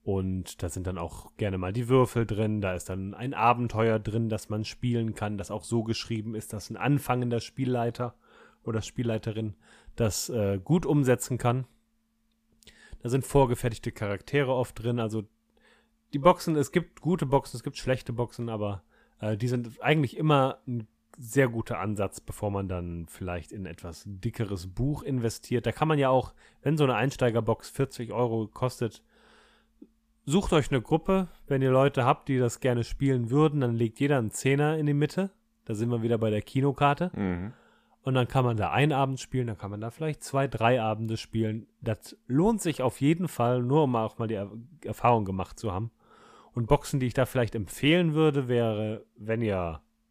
Und da sind dann auch gerne mal die Würfel drin. Da ist dann ein Abenteuer drin, das man spielen kann, das auch so geschrieben ist, dass ein anfangender Spielleiter oder Spielleiterin das äh, gut umsetzen kann. Da sind vorgefertigte Charaktere oft drin, also. Die Boxen, es gibt gute Boxen, es gibt schlechte Boxen, aber äh, die sind eigentlich immer ein sehr guter Ansatz, bevor man dann vielleicht in etwas dickeres Buch investiert. Da kann man ja auch, wenn so eine Einsteigerbox 40 Euro kostet, sucht euch eine Gruppe, wenn ihr Leute habt, die das gerne spielen würden, dann legt jeder einen Zehner in die Mitte. Da sind wir wieder bei der Kinokarte. Mhm. Und dann kann man da einen Abend spielen, dann kann man da vielleicht zwei, drei Abende spielen. Das lohnt sich auf jeden Fall, nur um auch mal die er- Erfahrung gemacht zu haben. Und Boxen, die ich da vielleicht empfehlen würde, wäre, wenn ihr